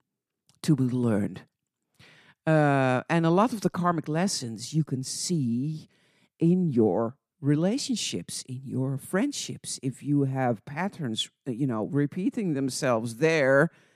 to be learned. Uh, and a lot of the karmic lessons you can see in your relationships in your friendships if you have patterns you know repeating themselves there